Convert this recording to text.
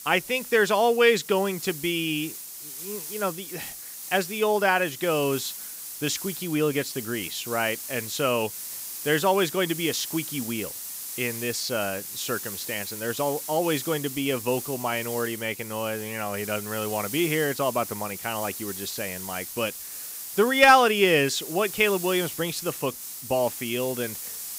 I think there's always going to be. You know, the as the old adage goes, the squeaky wheel gets the grease, right? And so there's always going to be a squeaky wheel in this uh, circumstance. And there's al- always going to be a vocal minority making noise. and you know, he doesn't really want to be here. It's all about the money, kind of like you were just saying, Mike. But the reality is what Caleb Williams brings to the football field and,